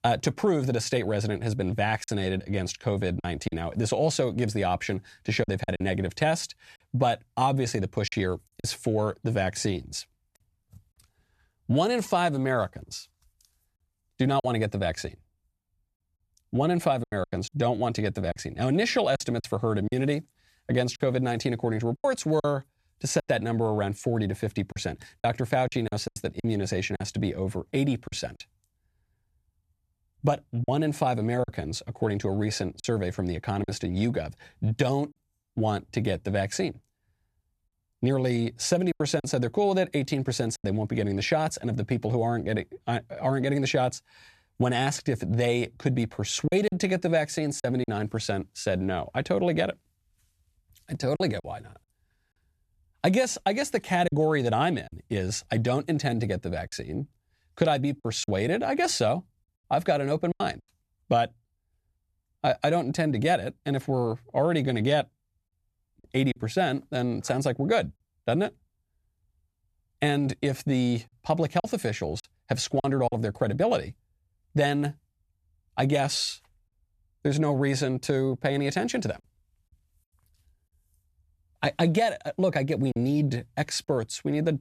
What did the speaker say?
uh, prove that a state resident has been vaccinated against COVID nineteen. Now, this also gives the option to show they've had a negative test, but obviously the push here is for the vaccines. One in five Americans do not want to get the vaccine. One in five Americans don't want to get the vaccine. Now, initial estimates for herd immunity against COVID 19, according to reports, were to set that number around 40 to 50 percent. Dr. Fauci now says that immunization has to be over 80 percent. But one in five Americans, according to a recent survey from The Economist and YouGov, don't want to get the vaccine. Nearly 70% said they're cool with it. 18% said they won't be getting the shots. And of the people who aren't getting, aren't getting the shots, when asked if they could be persuaded to get the vaccine, 79% said no. I totally get it. I totally get why not. I guess, I guess the category that I'm in is I don't intend to get the vaccine. Could I be persuaded? I guess so. I've got an open mind, but I, I don't intend to get it. And if we're already going to get Eighty percent, then it sounds like we're good, doesn't it? And if the public health officials have squandered all of their credibility, then I guess there's no reason to pay any attention to them. I, I get, look, I get. We need experts. We need the